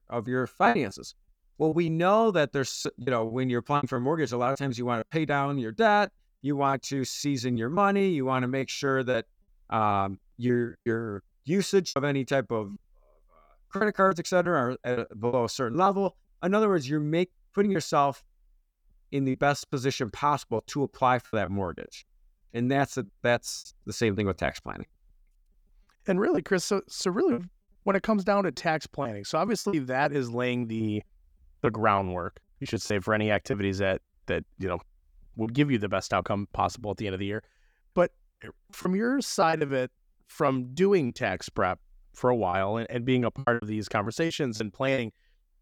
of your finances. Well, we know that there's you know when you're applying for a mortgage, a lot of times you want to pay down your debt. You want to season your money. You want to make sure that um, your your usage of any type of credit cards, etc., are at a, below a certain level. In other words, you're make, putting yourself in the best position possible to apply for that mortgage. And that's a, that's the same thing with tax planning. And really, Chris. So, so really, when it comes down to tax planning, so obviously that is laying the the groundwork. You should say for any activities that that you know would give you the best outcome possible at the end of the year but from your side of it from doing tax prep for a while and, and being a part of these conversations and planning